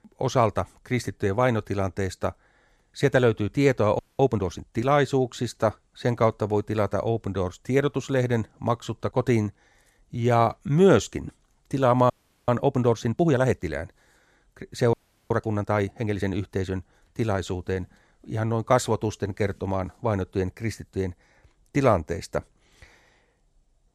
osalta kristittyjen vainotilanteista. Sieltä löytyy tietoa Open Doorsin tilaisuuksista. Sen kautta voi tilata Open Doors tiedotuslehden maksutta kotiin ja myöskin tilaamaan Open Doorsin puhujalähettilään seurakunnan tai hengellisen yhteisön tilaisuuteen ihan noin kasvotusten kertomaan vainottujen kristittyjen tilanteista.